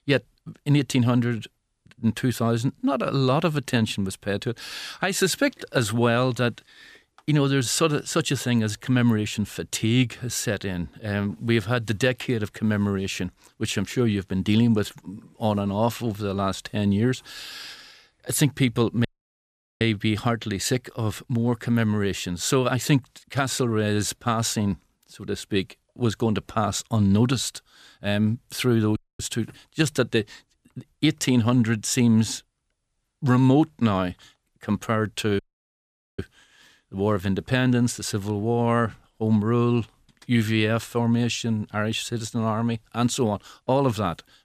Yet in 1800 and 2000, not a lot of attention was paid to it. I suspect as well that. You know, there's sort of, such a thing as commemoration fatigue has set in. Um, we've had the decade of commemoration, which I'm sure you've been dealing with on and off over the last 10 years. I think people may be heartily sick of more commemorations. So I think Castlereagh's passing, so to speak, was going to pass unnoticed um, through those two. Just that the 1800 seems remote now compared to, war of independence the civil war home rule uvf formation irish citizen army and so on all of that